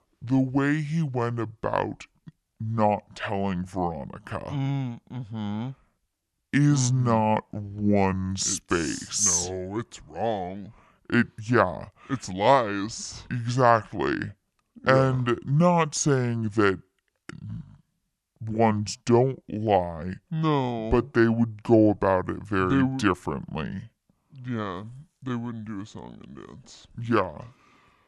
the way he went about not telling veronica, mm-hmm. is mm-hmm. not one space. It's, no, it's wrong. It yeah, it's lies. exactly. Yeah. and not saying that ones don't lie. no, but they would go about it very w- differently. yeah, they wouldn't do a song and dance. yeah.